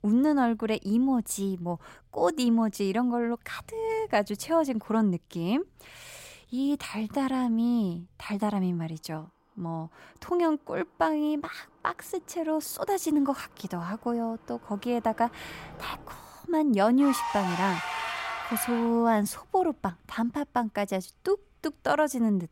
웃는 얼굴의 이모지, 뭐꽃 이모지 이런 걸로 가득 아주 채워진 그런 느낌. 이 달달함이 달달함이 말이죠. 뭐 통영 꿀빵이 막 박스채로 쏟아지는 것 같기도 하고요. 또 거기에다가 달콤한 연유식빵이랑 고소한 소보루빵, 단팥빵까지 아주 뚝뚝 떨어지는